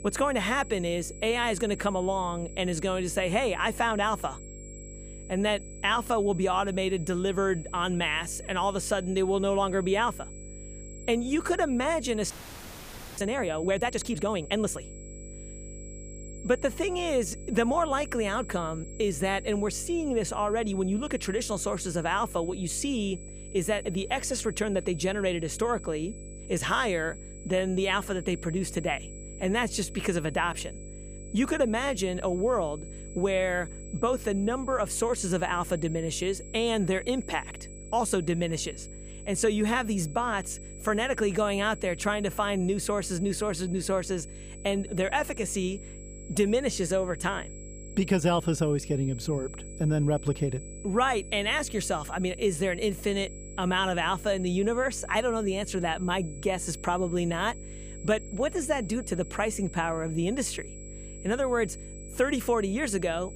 what's going to happen is AI is going to come along and is going to say, "Hey, I found alpha," And that alpha will be automated, delivered on mass, and all of a sudden it will no longer be alpha. And you could imagine a scenario where that just keeps going endlessly. But the thing is, the more likely outcome is that, and we're seeing this already, when you look at traditional sources of alpha, what you see is that the excess return that they generated historically is higher than the alpha that they produce today. And that's just because of adoption. You could imagine a world where both the number of sources of alpha diminishes and their impact also diminishes. And so you have these bots frenetically going out there trying to find new sources, new sources, new sources, and their efficacy. Diminishes over time. Because alpha is always getting absorbed and then replicated. Right. And ask yourself I mean, is there an infinite amount of alpha in the universe? I don't know the answer to that. My guess is probably not. But what does that do to the pricing power of the industry? In other words, 30, 40 years ago,